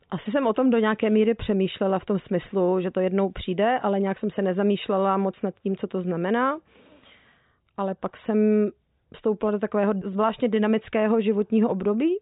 Asi jsem o tom do nějaké míry přemýšlela v tom smyslu, že to jednou přijde, ale nějak jsem se nezamýšlela moc nad tím, co to znamená. Ale pak jsem vstoupila do takového zvláštně dynamického životního období